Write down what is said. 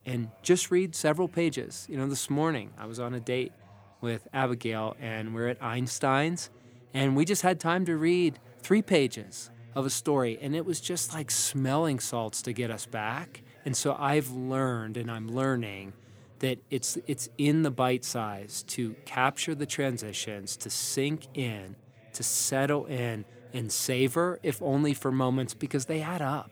and just read several pages. You know, this morning I was on a date with Abigail and we're at Einstein's and we just had time to read three pages. Of a story, and it was just like smelling salts to get us back. And so I've learned, and I'm learning, that it's it's in the bite size to capture the transitions, to sink in, to settle in, and savor, if only for moments, because they add